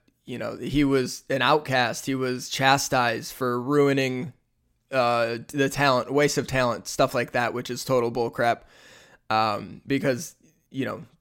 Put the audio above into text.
you know, he was an outcast. He was chastised for ruining uh, the talent, waste of talent, stuff like that, which is total bullcrap. Um, because, you know,